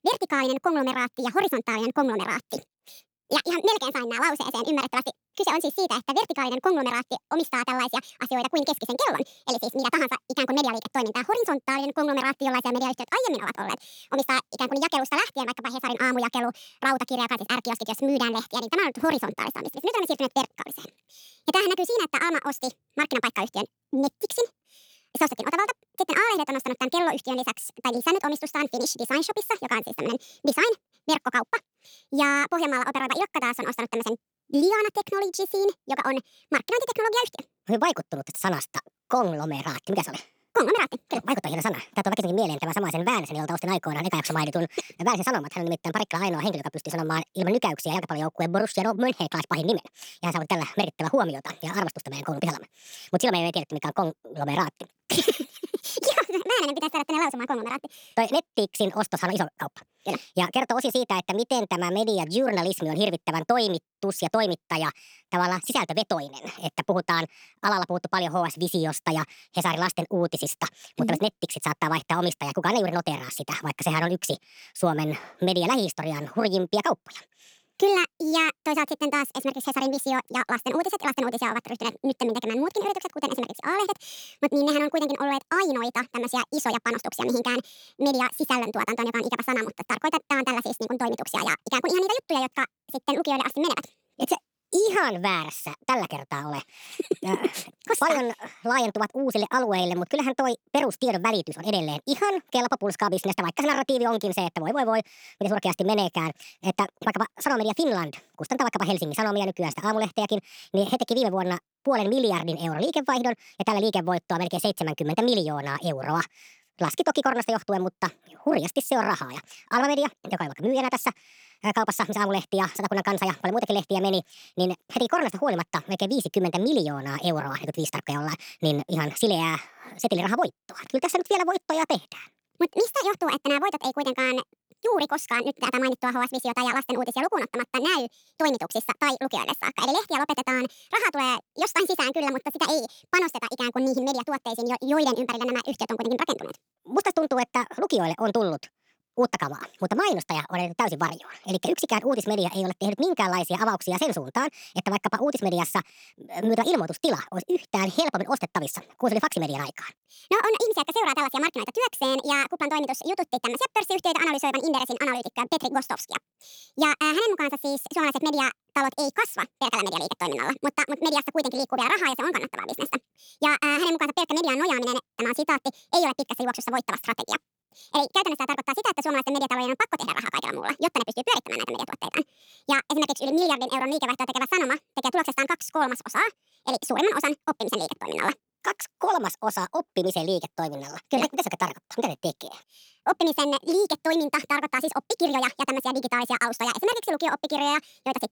Vertikaalinen konglomeraatti ja horisontaalinen konglomeraatti. Ja ihan melkein sain nämä lauseeseen ymmärrettävästi. Kyse on siis siitä, että vertikaalinen konglomeraatti omistaa tällaisia asioita kuin keskisen kellon. Eli siis mitä tahansa ikään kuin medialiiketoimintaa, horisontaalinen konglomeraatti, jollaisia mediayhtiöt aiemmin ovat olleet, omistaa ikään kuin jakelusta lähtien, vaikkapa Hesarin aamujakelu, rautakirja, joka on siis r jos myydään lehtiä, niin tämä on ollut horisontaalista omistamista. Nyt olemme siirtyneet verkkaaliseen. Ja tämähän näkyy siinä, että Alma osti markkinapaikkayhtiön Netflixin. Se ostettiin Otavalta sitten a on ostanut tämän kelloyhtiön lisäksi tai lisännyt omistustaan Finish Design Shopissa, joka on siis tämmöinen design-verkkokauppa. Ja Pohjanmaalla operoiva Ilkka taas on ostanut tämmöisen Liana Technologiesin, joka on markkinointiteknologiayhtiö. Olen vaikuttunut tästä sanasta konglomeraatti. Mikä se oli? Konglomeraatti, kyllä. No, vaikuttaa hieno sana. Tämä tuo väkisinkin mieleen tämän samaisen väänsen, jolta ostin aikoinaan eka jakso mainitun väänsen sanomat. Hän on nimittäin parikkala ainoa henkilö, joka pystyy sanomaan ilman nykäyksiä jalkapallojoukkueen Borussia no Mönchenglas pahin nimen. Ja hän saavutti tällä merkittävää huomiota ja arvostusta meidän koulun pihallamme. Mutta silloin me ei tiedetty, mikä on konglomeraatti. Joo, Väänänen pitäisi saada tänne lausumaan konglomeraatti. Toi Nettiksin ostoshan on iso kauppa. Kyllä. Ja kertoo osin siitä, että miten tämä mediajournalismi on hirvittävän toimitus ja toimittaja tavalla sisältövetoinen, että puhutaan Alalla puhuttu paljon HS-visiosta ja Hesarin lasten uutisista, mutta mm-hmm. tämmöiset nettikset saattaa vaihtaa ja Kukaan ei juuri noteraa sitä, vaikka sehän on yksi Suomen medialähi hurjimpia kauppoja. Kyllä, ja toisaalta sitten taas esimerkiksi Hesarin Visio ja lasten uutiset. Lasten uutisia ovat ryhtyneet nyttemmin tekemään muutkin yritykset, kuten esimerkiksi A-lehdet. Mutta niin nehän on kuitenkin olleet ainoita tämmöisiä isoja panostuksia mihinkään mediasisällöntuotantoon, joka on ikävä sana, mutta tarkoitetaan tällä siis toimituksia ja ikään kuin ihan niitä juttuja, jotka sitten lukijoille asti menevät. Et se ihan väärässä tällä kertaa ole. Paljon laajentuvat uusille alueille, mutta kyllähän toi perustiedon välitys on edelleen ihan kelpo pulskaa bisnestä, vaikka se narratiivi onkin se, että voi voi voi, miten surkeasti meneekään, että vaikkapa Sanomedia Finland – kustantaa vaikkapa Helsingin Sanomia, nykyään sitä aamulehteäkin, niin he teki viime vuonna puolen miljardin euro liikevaihdon, ja tällä liikevoittoa melkein 70 miljoonaa euroa. Laski toki johtuen, mutta hurjasti se on rahaa. Ja Media, joka oli jo vaikka myyjänä tässä, kaupassa, missä aamulehti ja satakunnan kansa ja paljon muitakin lehtiä meni, niin hetki koronasta huolimatta melkein 50 miljoonaa euroa, niin viisi tarkkoja ollaan, niin ihan sileää setilirahavoittoa. Kyllä tässä nyt vielä voittoja tehdään. Mutta mistä johtuu, että nämä voitot ei kuitenkaan juuri koskaan nyt tätä mainittua HS-visiota ja lasten uutisia lukuun ottamatta näy toimituksissa tai lukijoille saakka. Eli lehtiä lopetetaan, rahaa tulee jostain sisään kyllä, mutta sitä ei panosteta ikään kuin niihin mediatuotteisiin, joiden ympärillä nämä yhtiöt on kuitenkin rakentuneet. Musta tuntuu, että lukijoille on tullut uutta kamaa, mutta mainostaja on edetty täysin varjoon. Eli yksikään uutismedia ei ole tehnyt minkäänlaisia avauksia sen suuntaan, että vaikkapa uutismediassa Myytävä ilmoitustila olisi yhtään helpommin ostettavissa kuin se oli faksimedian aikaan. No on ihmisiä, jotka seuraa tällaisia markkinoita työkseen ja Kuplan toimitus jututti tämmöisiä pörssiyhtiöitä analysoivan Inderesin analyytikköä Petri Gostovskia. Ja hänen mukaansa siis suomalaiset mediatalot ei kasva pelkällä medialiiketoiminnalla, mutta, mutta mediassa kuitenkin liikkuu vielä rahaa ja se on kannattavaa bisnestä. Ja hänen mukaansa pelkkä median nojaaminen, tämä on sitaatti, ei ole pitkässä juoksussa voittava strategia. Eli käytännössä tämä tarkoittaa sitä, että suomalaisten mediatalojen on pakko tehdä rahaa kaikella muulla, jotta ne pystyy pyörittämään näitä mediatuotteitaan. Ja esimerkiksi yli miljardin euron liikevaihtoa tekevä sanoma tekee tuloksestaan kaksi kolmasosaa, eli suurimman osan oppimisen liiketoiminnalla. Kaksi Kolmas osa oppimisen liiketoiminnalla. Kyllä. Mitä se oikein tarkoittaa? Mitä ne tekee? Oppimisen liiketoiminta tarkoittaa siis oppikirjoja ja tämmöisiä digitaalisia alustoja, esimerkiksi lukiooppikirjoja, joita